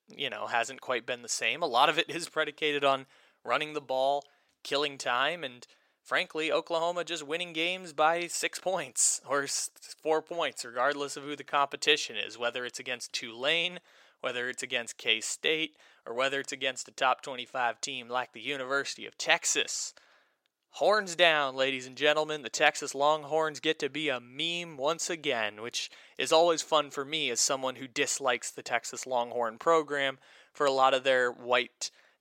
you know hasn't quite been the same a lot of it is predicated on running the ball killing time and frankly Oklahoma just winning games by 6 points or 4 points regardless of who the competition is whether it's against Tulane whether it's against K State or whether it's against a top 25 team like the University of Texas. Horns down, ladies and gentlemen, the Texas Longhorns get to be a meme once again, which is always fun for me as someone who dislikes the Texas Longhorn program for a lot of their white